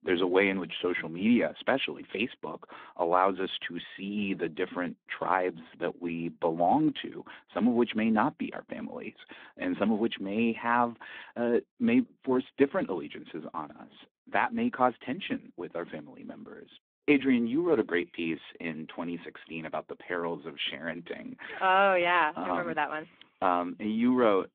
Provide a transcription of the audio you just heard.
There's a way in which social media, especially Facebook, allows us to see the different tribes that we belong to, some of which may not be our families, and some of which may have, uh, may force different allegiances on us. That may cause tension with our family members. Adrian, you wrote a great piece in 2016 about the perils of sharenting. Oh, yeah. Um, I remember that one. Um, and you wrote,